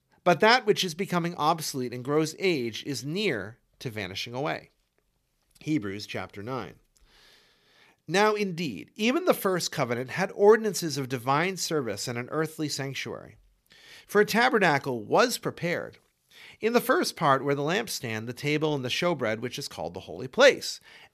But that which is becoming obsolete and grows age is near to vanishing away. Hebrews chapter 9. Now indeed, even the first covenant had ordinances of divine service and an earthly sanctuary. For a tabernacle was prepared. In the first part, where the lamps stand, the table and the showbread, which is called the holy place.